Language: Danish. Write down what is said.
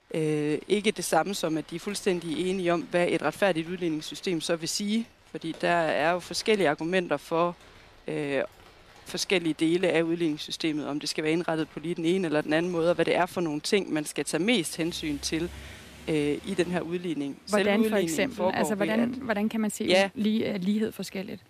øh, ikke det samme som, at de er fuldstændig enige om, hvad et retfærdigt udligningssystem så vil sige. Fordi der er jo forskellige argumenter for øh, forskellige dele af udligningssystemet, om det skal være indrettet på lige den ene eller den anden måde, og hvad det er for nogle ting, man skal tage mest hensyn til. I den her udligning? Hvordan, for eksempel. Altså, hvordan, hvordan kan man se ja. lighed forskelligt?